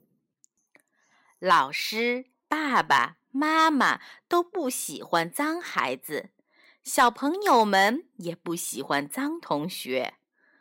。老师、爸爸妈妈都不喜欢脏孩子，小朋友们也不喜欢脏同学。